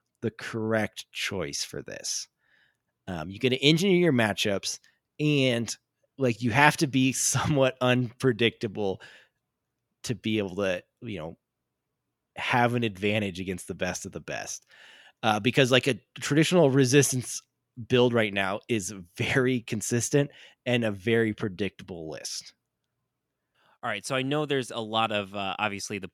the correct choice for this. Um, you got to engineer your matchups, and like you have to be somewhat unpredictable to be able to, you know, have an advantage against the best of the best. Uh, because like a traditional resistance build right now is very consistent and a very predictable list. All right, so I know there's a lot of uh, obviously the